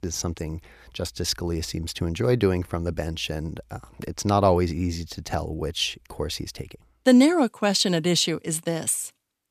is something Justice Scalia seems to enjoy doing from the bench, and uh, it's not always easy to tell which course he's taking. The narrow question at issue is this